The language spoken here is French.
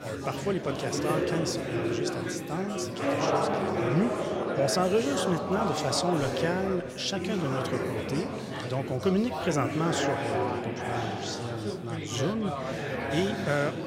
parfois les podcasteurs, quand ils, sont, ils enregistrent à distance, c'est quelque chose qui est connu. On s'enregistre maintenant de façon locale, chacun de notre côté. Donc, on communique présentement sur euh, le populaire logiciel maintenant Zoom. Et euh, euh,